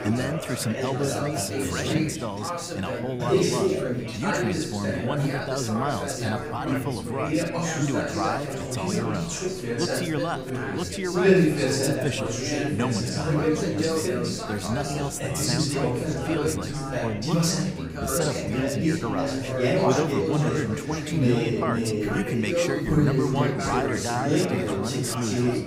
And then, through some elbow grease, fresh installs, and a whole lot of love, you transformed 100,000 miles and a body full of rust into a drive that's all your own. Look to your left, look to your right. It's official. No one's got a ride like this. There's nothing else that sounds like, feels like, or looks like the set of wheels in your garage. With over 122 million parts, you can make sure your number one ride or die stays running smoothly,